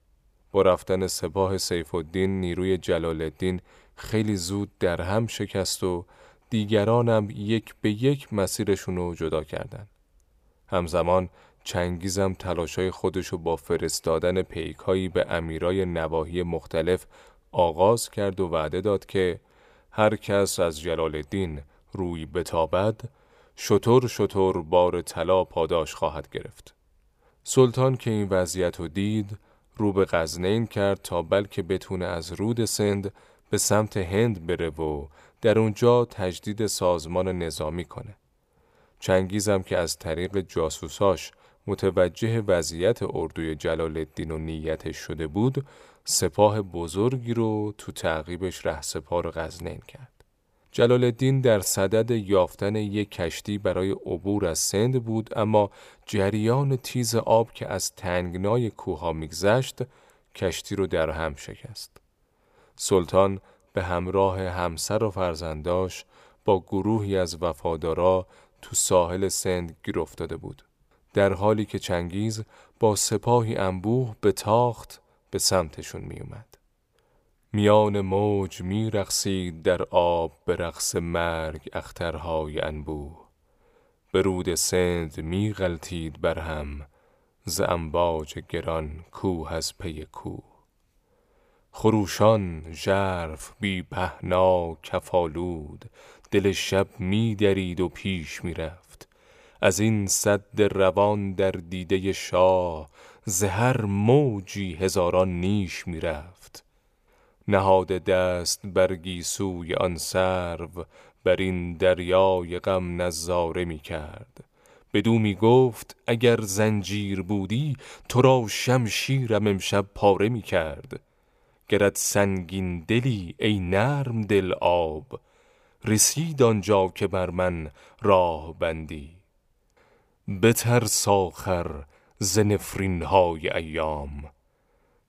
با رفتن سپاه سیف الدین، نیروی جلال الدین خیلی زود در هم شکست و دیگرانم یک به یک مسیرشون رو جدا کردن همزمان چنگیزم تلاشای خودش رو با فرستادن پیکایی به امیرای نواحی مختلف آغاز کرد و وعده داد که هر کس از جلال دین روی بتابد شطور شطور بار طلا پاداش خواهد گرفت سلطان که این وضعیت رو دید رو به غزنین کرد تا بلکه بتونه از رود سند به سمت هند بره و در اونجا تجدید سازمان نظامی کنه. چنگیزم که از طریق جاسوساش متوجه وضعیت اردوی جلال الدین و نیتش شده بود، سپاه بزرگی رو تو تعقیبش ره سپار غزنین کرد. جلال الدین در صدد یافتن یک کشتی برای عبور از سند بود اما جریان تیز آب که از تنگنای کوها میگذشت کشتی رو در هم شکست. سلطان به همراه همسر و فرزنداش با گروهی از وفادارا تو ساحل سند گیر افتاده بود در حالی که چنگیز با سپاهی انبوه به تاخت به سمتشون می اومد. میان موج می رخصید در آب به رقص مرگ اخترهای انبوه برود سند می غلطید بر هم زنباج گران کوه از پی کوه خروشان جرف بی پهنا کفالود دل شب می درید و پیش می رفت. از این صد روان در دیده شاه زهر موجی هزاران نیش می رفت. نهاد دست برگی سوی آن سرو بر این دریای غم نزاره می کرد بدو می گفت اگر زنجیر بودی تو را شمشیرم امشب پاره می کرد گرد سنگین دلی ای نرم دل آب رسید آن جا که بر من راه بندی بتر ساخر زنفرین های ایام